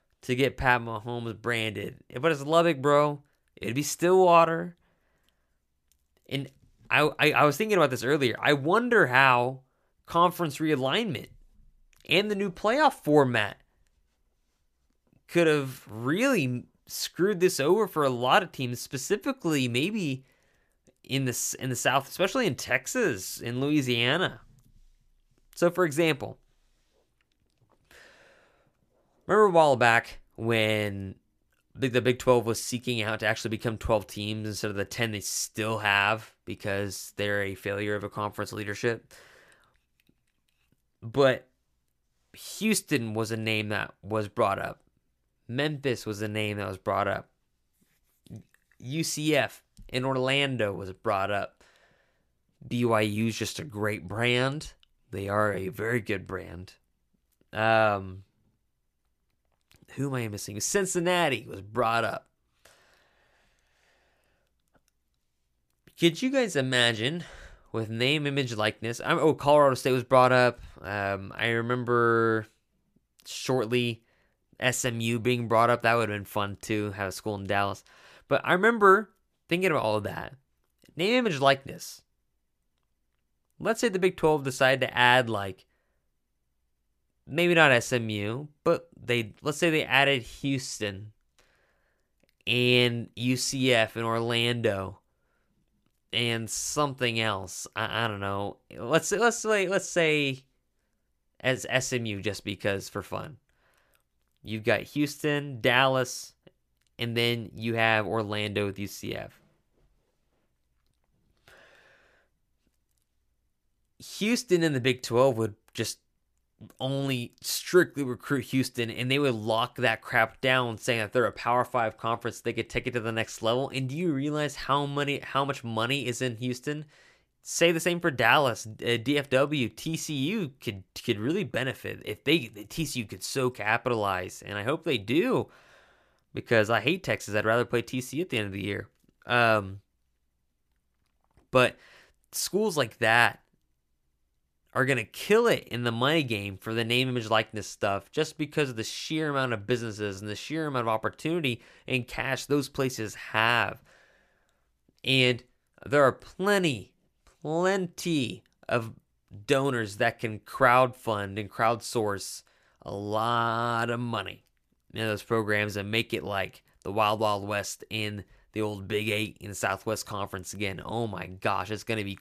to get Pat Mahomes branded. But it's Lubbock, bro. It'd be still water. and I—I I, I was thinking about this earlier. I wonder how conference realignment and the new playoff format could have really screwed this over for a lot of teams, specifically maybe in the in the South, especially in Texas, in Louisiana. So, for example, remember a while back when think the Big Twelve was seeking out to actually become twelve teams instead of the ten they still have because they're a failure of a conference leadership. But Houston was a name that was brought up. Memphis was a name that was brought up. UCF in Orlando was brought up. BYU's just a great brand. They are a very good brand. Um who am I missing? Cincinnati was brought up. Could you guys imagine with name, image, likeness? I'm, oh, Colorado State was brought up. Um, I remember shortly SMU being brought up. That would have been fun to have a school in Dallas. But I remember thinking about all of that. Name, image, likeness. Let's say the Big 12 decided to add, like, Maybe not SMU, but they let's say they added Houston and UCF and Orlando and something else. I, I don't know. Let's let's, let's, say, let's say as SMU just because for fun. You've got Houston, Dallas, and then you have Orlando with UCF. Houston in the Big Twelve would just. Only strictly recruit Houston, and they would lock that crap down, saying that if they're a Power Five conference. They could take it to the next level. And do you realize how money, how much money is in Houston? Say the same for Dallas, uh, DFW, TCU could could really benefit if they the TCU could so capitalize. And I hope they do because I hate Texas. I'd rather play TCU at the end of the year. Um, but schools like that. Are gonna kill it in the money game for the name, image, likeness stuff just because of the sheer amount of businesses and the sheer amount of opportunity and cash those places have. And there are plenty, plenty of donors that can crowdfund and crowdsource a lot of money in those programs and make it like the Wild Wild West in the old Big Eight in the Southwest Conference again. Oh my gosh, it's gonna be